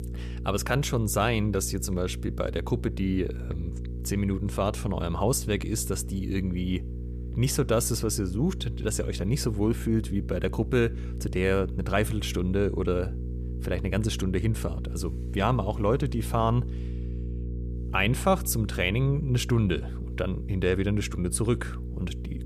Aber es kann schon sein, dass ihr zum Beispiel bei der Gruppe die 10 Minuten Fahrt von eurem Haus weg ist, dass die irgendwie nicht so das ist, was ihr sucht, dass ihr euch da nicht so wohl fühlt wie bei der Gruppe, zu der ihr eine Dreiviertelstunde oder vielleicht eine ganze Stunde hinfahrt. Also wir haben auch Leute, die fahren einfach zum Training eine Stunde und dann hinterher wieder eine Stunde zurück. Und die